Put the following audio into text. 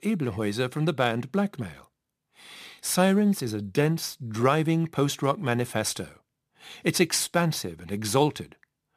Ebelhäuser from the band Blackmail. Sirens is a dense, driving post-rock manifesto. It's expansive and exalted.